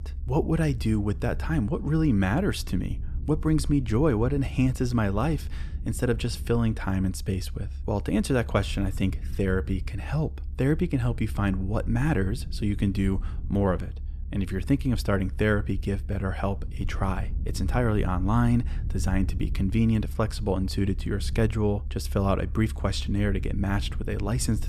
What would I do with that time? What really matters to me? What brings me joy? What enhances my life instead of just filling time and space with? Well, to answer that question, I think therapy can help. Therapy can help you find what matters so you can do more of it. And if you're thinking of starting therapy, give BetterHelp a try. It's entirely online, designed to be convenient, flexible, and suited to your schedule. Just fill out a brief questionnaire to get matched with a licensed